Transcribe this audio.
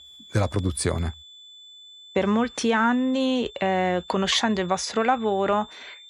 della produzione per molti anni, eh, conoscendo il vostro lavoro,